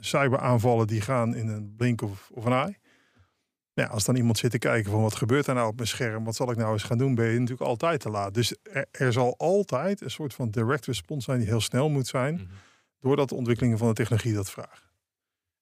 Cyberaanvallen die gaan in een blink of, of een eye. Ja, als dan iemand zit te kijken van wat gebeurt er nou op mijn scherm? Wat zal ik nou eens gaan doen? ben je natuurlijk altijd te laat. Dus er, er zal altijd een soort van direct response zijn die heel snel moet zijn. Doordat de ontwikkelingen van de technologie dat vragen.